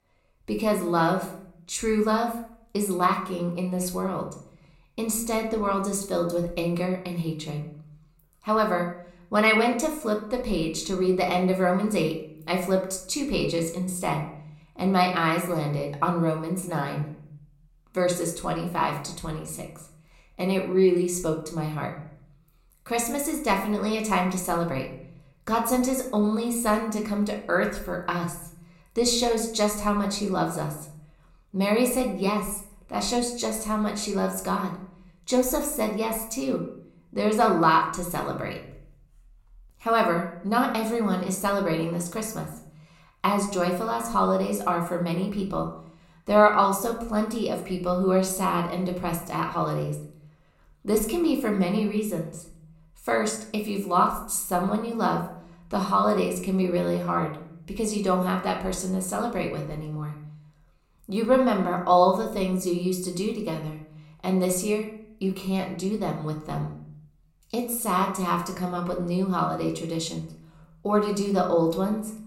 because love, true love, is lacking in this world. Instead, the world is filled with anger and hatred. However, when I went to flip the page to read the end of Romans 8, I flipped two pages instead. And my eyes landed on Romans 9, verses 25 to 26, and it really spoke to my heart. Christmas is definitely a time to celebrate. God sent his only son to come to earth for us. This shows just how much he loves us. Mary said yes. That shows just how much she loves God. Joseph said yes, too. There's a lot to celebrate. However, not everyone is celebrating this Christmas. As joyful as holidays are for many people, there are also plenty of people who are sad and depressed at holidays. This can be for many reasons. First, if you've lost someone you love, the holidays can be really hard because you don't have that person to celebrate with anymore. You remember all the things you used to do together, and this year, you can't do them with them. It's sad to have to come up with new holiday traditions or to do the old ones.